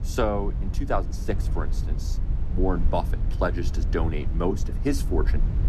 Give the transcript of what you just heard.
so in 2006, for instance, Warren Buffett pledges to donate most of his fortune